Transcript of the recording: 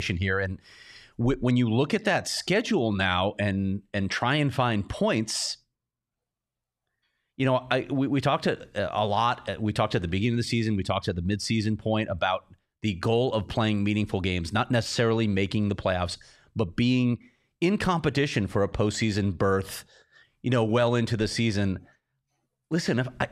here, and when you look at that schedule now and and try and find points, you know, I, we, we talked a lot. At, we talked at the beginning of the season. We talked at the midseason point about the goal of playing meaningful games, not necessarily making the playoffs, but being in competition for a postseason berth, you know, well into the season. Listen, if,